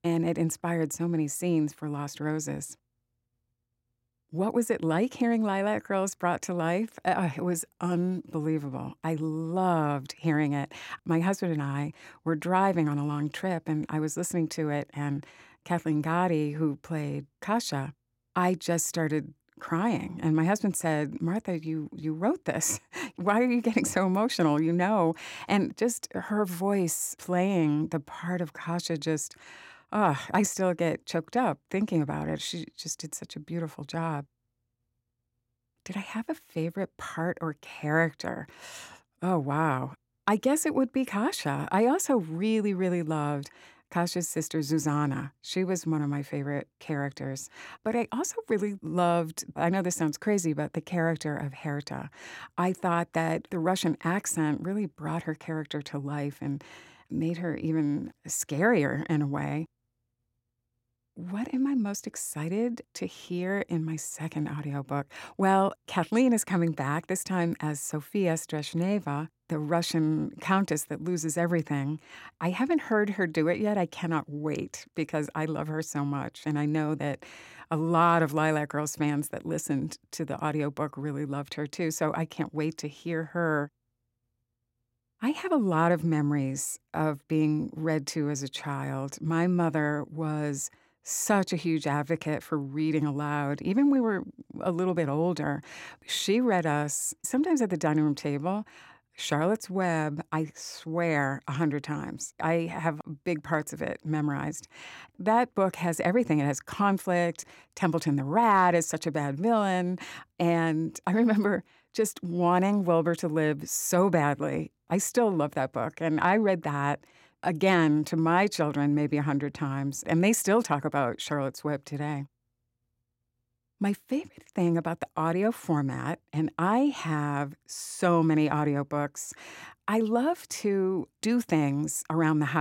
and it inspired so many scenes for Lost Roses. What was it like hearing Lilac Girls brought to life? Uh, it was unbelievable. I loved hearing it. My husband and I were driving on a long trip and I was listening to it. And Kathleen Gotti, who played Kasha, I just started crying. And my husband said, Martha, you, you wrote this. Why are you getting so emotional? You know. And just her voice playing the part of Kasha just. Oh, I still get choked up thinking about it. She just did such a beautiful job. Did I have a favorite part or character? Oh, wow. I guess it would be Kasha. I also really, really loved Kasha's sister, Zuzana. She was one of my favorite characters. But I also really loved, I know this sounds crazy, but the character of Herta. I thought that the Russian accent really brought her character to life and made her even scarier in a way. What am I most excited to hear in my second audiobook? Well, Kathleen is coming back, this time as Sofia Streshneva, the Russian countess that loses everything. I haven't heard her do it yet. I cannot wait because I love her so much. And I know that a lot of Lilac Girls fans that listened to the audiobook really loved her too. So I can't wait to hear her. I have a lot of memories of being read to as a child. My mother was. Such a huge advocate for reading aloud. Even when we were a little bit older, she read us sometimes at the dining room table. Charlotte's Web. I swear, a hundred times, I have big parts of it memorized. That book has everything. It has conflict. Templeton the rat is such a bad villain, and I remember just wanting Wilbur to live so badly. I still love that book, and I read that again to my children maybe a hundred times, and they still talk about Charlotte's Web today. My favorite thing about the audio format, and I have so many audiobooks, I love to do things around the